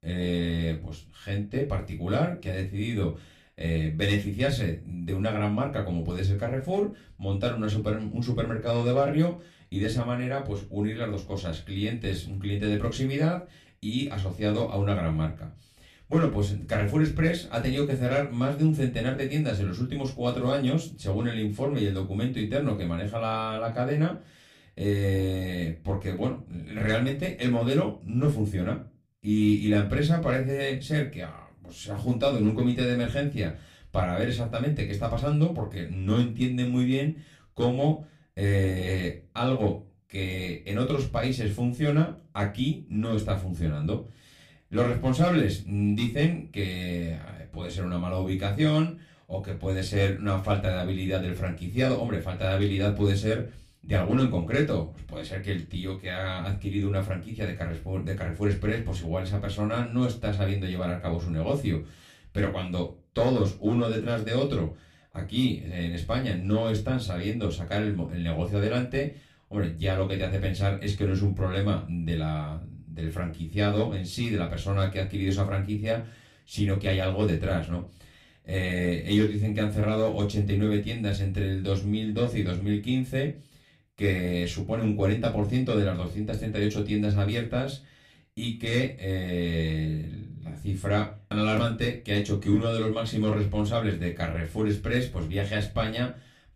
eh, pues gente particular que ha decidido eh, beneficiarse de una gran marca como puede ser Carrefour, montar una super, un supermercado de barrio y de esa manera pues, unir las dos cosas, clientes, un cliente de proximidad y asociado a una gran marca. Bueno, pues Carrefour Express ha tenido que cerrar más de un centenar de tiendas en los últimos cuatro años, según el informe y el documento interno que maneja la, la cadena, eh, porque bueno realmente el modelo no funciona. Y, y la empresa parece ser que ha, pues, se ha juntado en un comité de emergencia para ver exactamente qué está pasando porque no entienden muy bien cómo eh, algo que en otros países funciona aquí no está funcionando los responsables dicen que puede ser una mala ubicación o que puede ser una falta de habilidad del franquiciado. Hombre, falta de habilidad puede ser de alguno en concreto. Pues puede ser que el tío que ha adquirido una franquicia de Carrefour, de Carrefour Express, pues igual esa persona no está sabiendo llevar a cabo su negocio. Pero cuando todos, uno detrás de otro, aquí en España, no están sabiendo sacar el, el negocio adelante... Hombre, ya lo que te hace pensar es que no es un problema de la, del franquiciado en sí, de la persona que ha adquirido esa franquicia, sino que hay algo detrás. ¿no? Eh, ellos dicen que han cerrado 89 tiendas entre el 2012 y 2015, que supone un 40% de las 238 tiendas abiertas y que eh, la cifra tan alarmante que ha hecho que uno de los máximos responsables de Carrefour Express pues, viaje a España